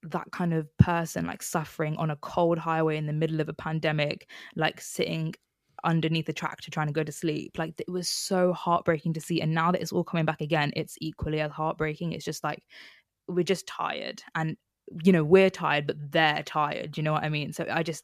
that kind of person like suffering on a cold highway in the middle of a pandemic, like sitting Underneath the track to trying to go to sleep, like it was so heartbreaking to see, and now that it's all coming back again, it's equally as heartbreaking. It's just like we're just tired, and you know we're tired, but they're tired. You know what I mean? So I just